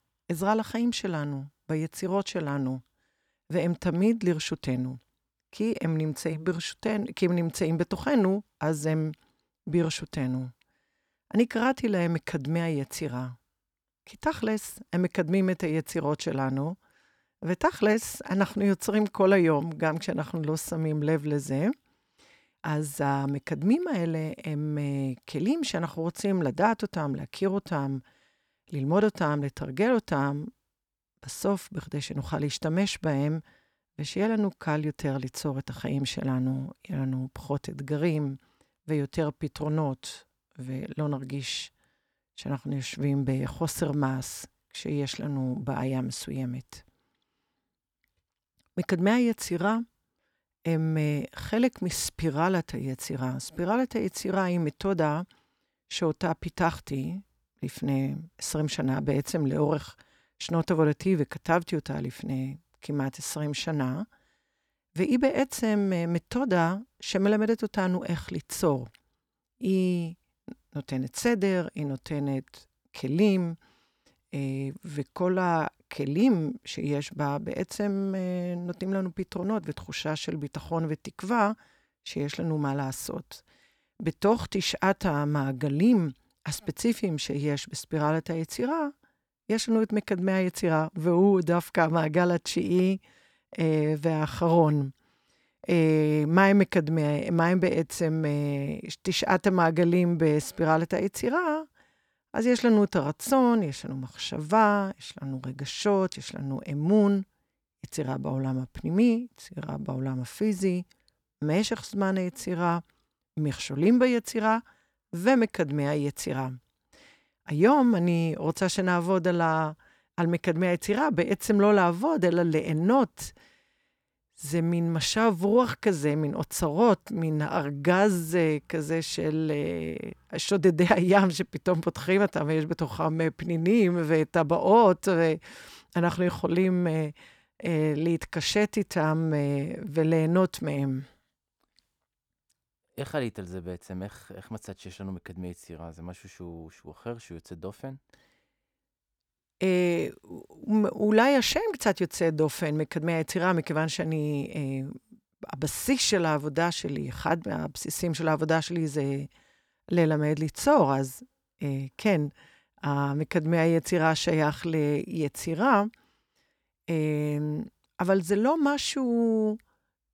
עזרה לחיים שלנו, ביצירות שלנו, והם תמיד לרשותנו. כי הם, ברשותנו, כי הם נמצאים בתוכנו, אז הם ברשותנו. אני קראתי להם מקדמי היצירה. כי תכלס, הם מקדמים את היצירות שלנו. ותכלס, אנחנו יוצרים כל היום, גם כשאנחנו לא שמים לב לזה. אז המקדמים האלה הם כלים שאנחנו רוצים לדעת אותם, להכיר אותם, ללמוד אותם, לתרגל אותם, בסוף, בכדי שנוכל להשתמש בהם, ושיהיה לנו קל יותר ליצור את החיים שלנו, יהיה לנו פחות אתגרים ויותר פתרונות, ולא נרגיש שאנחנו יושבים בחוסר מס, כשיש לנו בעיה מסוימת. מקדמי היצירה הם חלק מספירלת היצירה. ספירלת היצירה היא מתודה שאותה פיתחתי לפני 20 שנה, בעצם לאורך שנות עבודתי וכתבתי אותה לפני כמעט 20 שנה, והיא בעצם מתודה שמלמדת אותנו איך ליצור. היא נותנת סדר, היא נותנת כלים, וכל ה... כלים שיש בה בעצם אה, נותנים לנו פתרונות ותחושה של ביטחון ותקווה שיש לנו מה לעשות. בתוך תשעת המעגלים הספציפיים שיש בספירלת היצירה, יש לנו את מקדמי היצירה, והוא דווקא המעגל התשיעי אה, והאחרון. אה, מה הם, מקדמי, מה הם בעצם אה, תשעת המעגלים בספירלת היצירה? אז יש לנו את הרצון, יש לנו מחשבה, יש לנו רגשות, יש לנו אמון, יצירה בעולם הפנימי, יצירה בעולם הפיזי, משך זמן היצירה, מכשולים ביצירה ומקדמי היצירה. היום אני רוצה שנעבוד על, ה... על מקדמי היצירה, בעצם לא לעבוד אלא ליהנות. זה מין משאב רוח כזה, מין אוצרות, מין ארגז כזה של שודדי הים שפתאום פותחים אותם, ויש בתוכם פנינים וטבעות, ואנחנו יכולים להתקשט איתם וליהנות מהם. איך עלית על זה בעצם? איך, איך מצאת שיש לנו מקדמי יצירה? זה משהו שהוא, שהוא אחר, שהוא יוצא דופן? אה, אולי השם קצת יוצא דופן, מקדמי היצירה, מכיוון שאני, אה, הבסיס של העבודה שלי, אחד מהבסיסים של העבודה שלי זה ללמד, ליצור, אז אה, כן, מקדמי היצירה שייך ליצירה, אה, אבל זה לא משהו